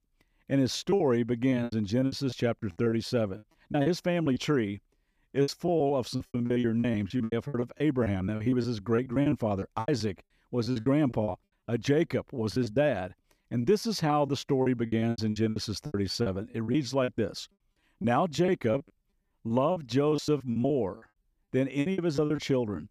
And his story begins in Genesis chapter 37. Now his family tree is full of some familiar names. You may have heard of Abraham. Now he was his great grandfather. Isaac was his grandpa. Uh, Jacob was his dad. And this is how the story begins in Genesis 37. It reads like this. Now Jacob loved Joseph more than any of his other children,